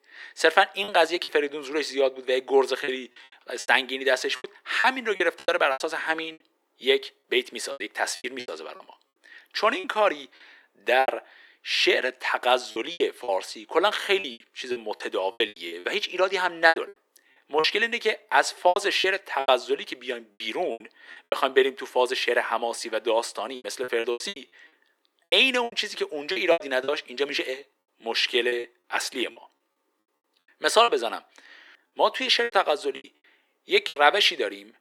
صرفا این قضیه که فریدون زورش زیاد بود و یک گرز خیلی سنگینی دستش بود همین رو گرفته داره بر اساس همین یک بیت میسازه یک تصویر میسازه برای ما چون این کاری در شعر تقزلی فارسی کلا خیلی چیز متداولیه و هیچ ایرادی هم نداره مشکل اینه که از فاز شعر تقذلی که بیایم بیرون بخوایم بریم تو فاز شعر حماسی و داستانی مثل فردوسی عین اون چیزی که اونجا ایرادی نداشت اینجا میشه مشکل اصلی ما مثال بزنم ما توی شعر تقزلی یک روشی داریم